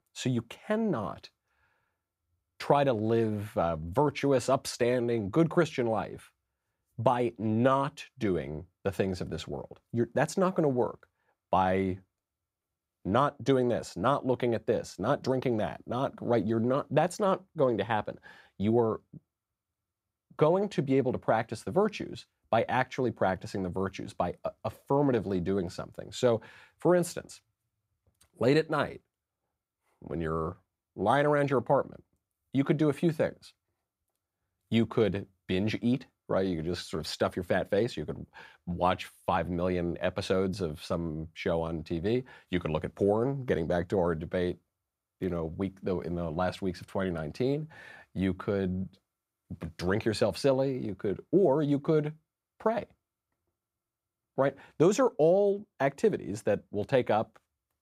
So you cannot try to live a virtuous, upstanding, good Christian life by not doing the things of this world. You're, that's not gonna work by not doing this, not looking at this, not drinking that, not right. You're not-that's not going to happen. You are going to be able to practice the virtues by actually practicing the virtues by affirmatively doing something. So, for instance, late at night when you're lying around your apartment, you could do a few things. You could binge eat, right? You could just sort of stuff your fat face. You could watch 5 million episodes of some show on TV. You could look at porn. Getting back to our debate, you know, week in the last weeks of 2019, you could drink yourself silly. You could or you could pray right those are all activities that will take up